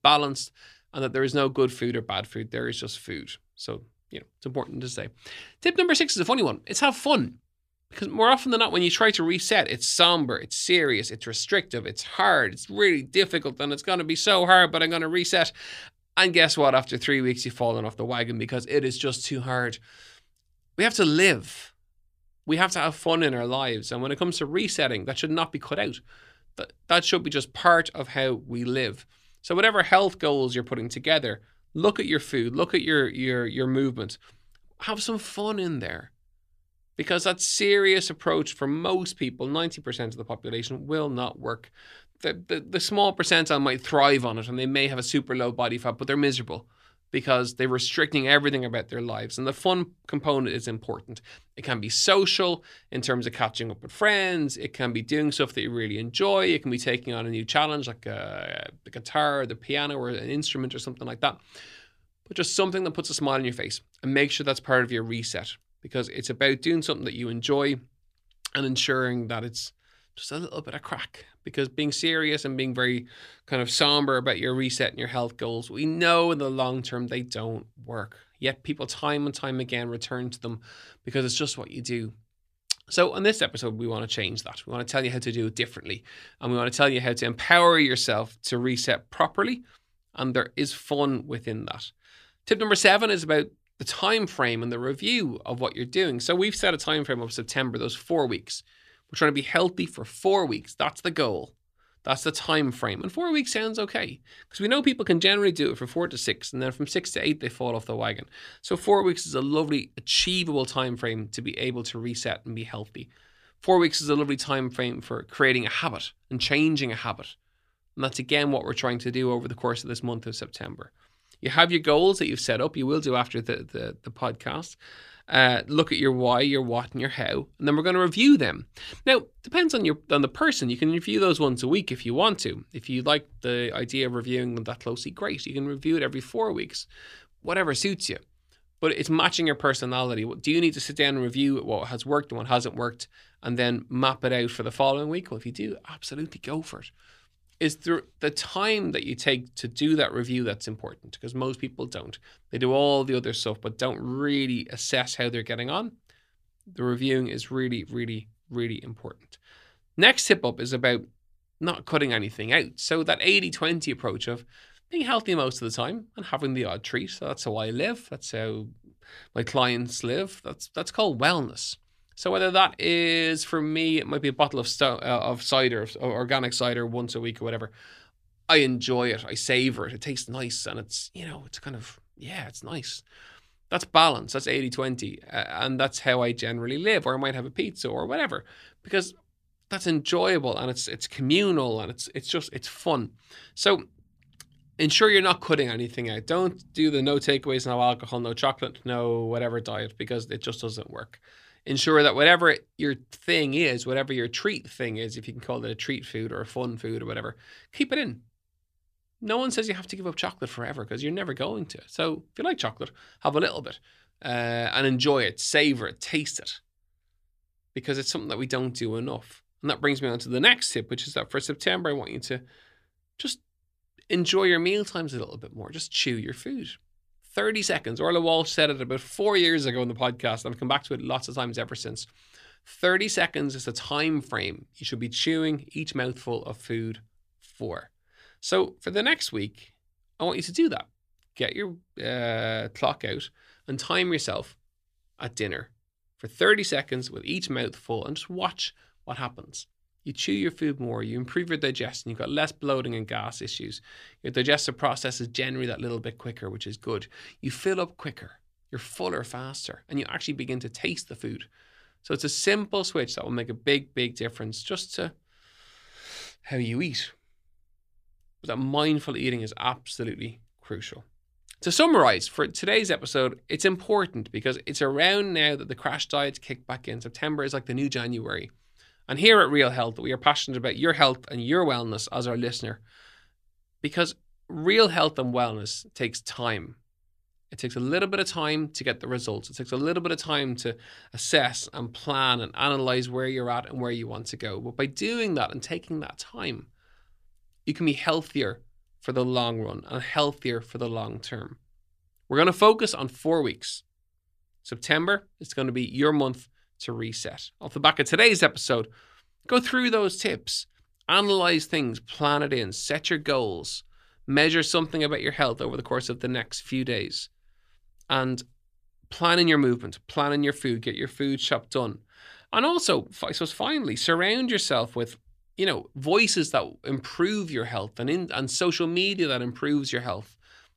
balanced and that there is no good food or bad food there is just food. So, you know, it's important to say. Tip number 6 is a funny one. It's have fun. Because more often than not when you try to reset it's somber, it's serious, it's restrictive, it's hard, it's really difficult and it's going to be so hard but I'm going to reset and guess what after 3 weeks you've fallen off the wagon because it is just too hard. We have to live we have to have fun in our lives and when it comes to resetting that should not be cut out that, that should be just part of how we live so whatever health goals you're putting together look at your food look at your your your movement have some fun in there because that serious approach for most people 90% of the population will not work the, the, the small percentile might thrive on it and they may have a super low body fat but they're miserable because they're restricting everything about their lives. And the fun component is important. It can be social in terms of catching up with friends. It can be doing stuff that you really enjoy. It can be taking on a new challenge like uh, the guitar or the piano or an instrument or something like that. But just something that puts a smile on your face and make sure that's part of your reset because it's about doing something that you enjoy and ensuring that it's. Just a little bit of crack because being serious and being very kind of somber about your reset and your health goals, we know in the long term they don't work. Yet people time and time again return to them because it's just what you do. So on this episode, we want to change that. We want to tell you how to do it differently. And we want to tell you how to empower yourself to reset properly. And there is fun within that. Tip number seven is about the time frame and the review of what you're doing. So we've set a time frame of September, those four weeks we're trying to be healthy for 4 weeks that's the goal that's the time frame and 4 weeks sounds okay because we know people can generally do it for 4 to 6 and then from 6 to 8 they fall off the wagon so 4 weeks is a lovely achievable time frame to be able to reset and be healthy 4 weeks is a lovely time frame for creating a habit and changing a habit and that's again what we're trying to do over the course of this month of September you have your goals that you've set up. You will do after the the, the podcast. Uh, look at your why, your what, and your how, and then we're going to review them. Now, depends on your on the person. You can review those once a week if you want to. If you like the idea of reviewing them that closely, great. You can review it every four weeks, whatever suits you. But it's matching your personality. Do you need to sit down and review what has worked and what hasn't worked, and then map it out for the following week? Well, If you do, absolutely go for it is the time that you take to do that review that's important because most people don't. They do all the other stuff, but don't really assess how they're getting on. The reviewing is really, really, really important. Next tip up is about not cutting anything out. So that 80-20 approach of being healthy most of the time and having the odd treat. So that's how I live. That's how my clients live. That's That's called wellness. So whether that is for me it might be a bottle of st- uh, of cider of organic cider once a week or whatever I enjoy it I savor it it tastes nice and it's you know it's kind of yeah it's nice that's balance that's 80 uh, 20 and that's how I generally live or I might have a pizza or whatever because that's enjoyable and it's it's communal and it's it's just it's fun so ensure you're not cutting anything out. don't do the no takeaways no alcohol no chocolate no whatever diet because it just doesn't work Ensure that whatever your thing is, whatever your treat thing is, if you can call it a treat food or a fun food or whatever, keep it in. No one says you have to give up chocolate forever because you're never going to. So if you like chocolate, have a little bit uh, and enjoy it, savor it, taste it, because it's something that we don't do enough. And that brings me on to the next tip, which is that for September, I want you to just enjoy your mealtimes a little bit more, just chew your food. 30 seconds, Orla Walsh said it about four years ago in the podcast, and I've come back to it lots of times ever since. 30 seconds is the time frame you should be chewing each mouthful of food for. So, for the next week, I want you to do that. Get your uh, clock out and time yourself at dinner for 30 seconds with each mouthful and just watch what happens. You chew your food more, you improve your digestion, you've got less bloating and gas issues. Your digestive process is generally that little bit quicker, which is good. You fill up quicker, you're fuller faster, and you actually begin to taste the food. So it's a simple switch that will make a big, big difference just to how you eat. But that mindful eating is absolutely crucial. To summarize for today's episode, it's important because it's around now that the crash diets kick back in. September is like the new January. And here at Real Health, we are passionate about your health and your wellness as our listener because real health and wellness takes time. It takes a little bit of time to get the results. It takes a little bit of time to assess and plan and analyze where you're at and where you want to go. But by doing that and taking that time, you can be healthier for the long run and healthier for the long term. We're going to focus on four weeks. September is going to be your month. To reset. Off the back of today's episode, go through those tips, analyze things, plan it in, set your goals, measure something about your health over the course of the next few days, and plan in your movement, plan in your food, get your food shop done. And also, I so suppose finally, surround yourself with, you know, voices that improve your health and, in, and social media that improves your health.